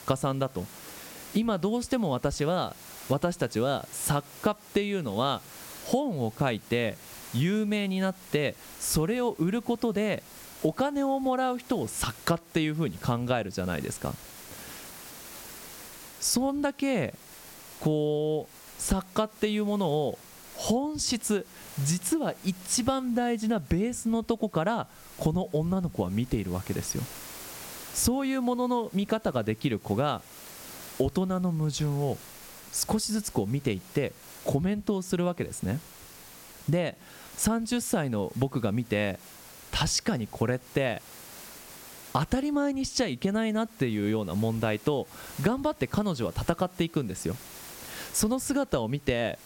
家さんだと今どうしても私は私たちは作家っていうのは本を書いて有名になってそれを売ることでお金をもらう人を作家っていうふうに考えるじゃないですか。そんだけこう作家っていうものを本質実は一番大事なベースのののとここからこの女の子は見ているわけですよそういうものの見方ができる子が大人の矛盾を少しずつこう見ていってコメントをするわけですね。で30歳の僕が見て確かにこれって当たり前にしちゃいけないなっていうような問題と頑張って彼女は戦っていくんですよ。その姿を見て